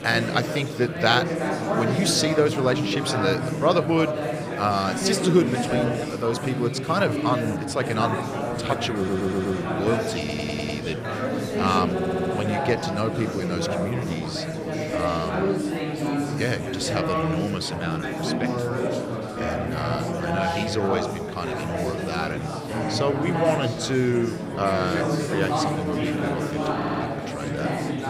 and i think that that when you see those relationships and the the brotherhood uh and sisterhood between those people it's kind of un it's like an untouchable loyalty that um, when you get to know people in those communities um, yeah you just have an enormous amount of respect for and uh, i know he's always been kind of in awe of that and so we wanted to uh, create something where we could authentically portray that